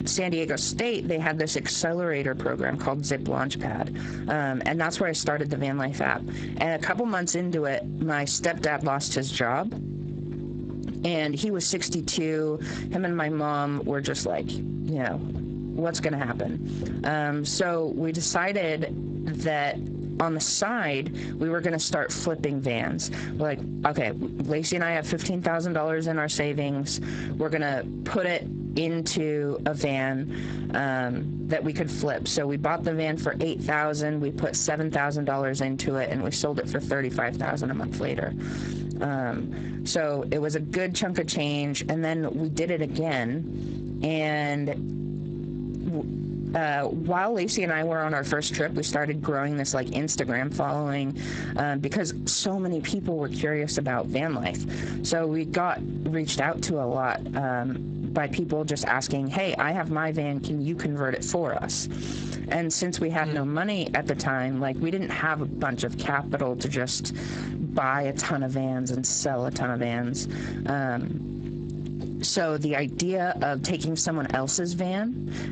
San Diego State, they had this accelerator program called Zip Launchpad. Um, and that's where I started the Van Life app. And a couple months into it, my stepdad lost his job. And he was sixty-two. Him and my mom were just like, you know, what's going to happen? Um, so we decided that on the side we were going to start flipping vans. We're like, okay, Lacey and I have fifteen thousand dollars in our savings. We're going to put it into a van um, that we could flip. So we bought the van for eight thousand. We put seven thousand dollars into it, and we sold it for thirty-five thousand a month later. Um, so it was a good chunk of change. And then we did it again. And uh, while Lacey and I were on our first trip, we started growing this like Instagram following um, because so many people were curious about van life. So we got reached out to a lot um, by people just asking, Hey, I have my van. Can you convert it for us? And since we had mm-hmm. no money at the time, like we didn't have a bunch of capital to just buy a ton of vans and sell a ton of vans. Um, so the idea of taking someone else's van